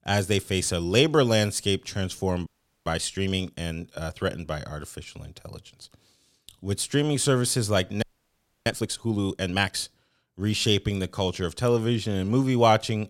As they face a labor landscape transformed by streaming and uh, threatened by artificial intelligence. With streaming services like Netflix, Hulu, and Max reshaping the culture of television and movie watching,